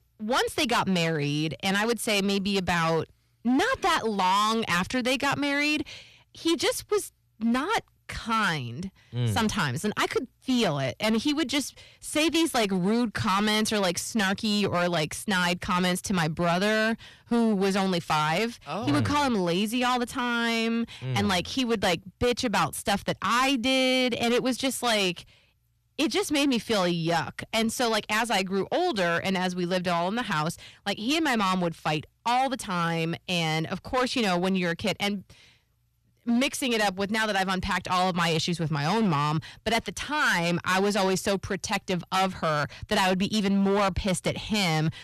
once they got married and I would say maybe about not that long after they got married he just was not kind mm. sometimes and i could feel it and he would just say these like rude comments or like snarky or like snide comments to my brother who was only 5 oh. he would call him lazy all the time mm. and like he would like bitch about stuff that i did and it was just like it just made me feel yuck and so like as i grew older and as we lived all in the house like he and my mom would fight all the time and of course you know when you're a kid and mixing it up with now that i've unpacked all of my issues with my own mom but at the time i was always so protective of her that i would be even more pissed at him